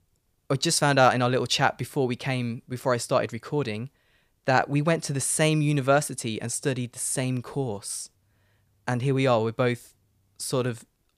I just found out in our little chat before we came before I started recording that we went to the same university and studied the same course and here we are, we're both sort of